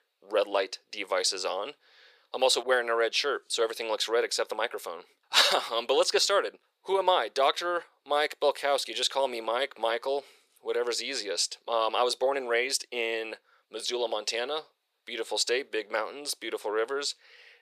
red light devices on. I'm also wearing a red shirt, so everything looks red except the microphone. but let's get started. Who am I? Dr. Mike Belkowski. Just call me Mike, Michael, whatever's easiest. Um, I was born and raised in Missoula, Montana. Beautiful state, big mountains, beautiful rivers.